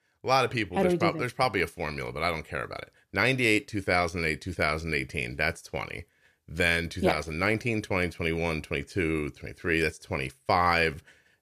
A lot of people, there's, pro- probably there's probably a formula, but I don't care about it. 98, 2008, 2018, that's 20. Then 2019, yeah. 20, 21, 22, 23, that's 25.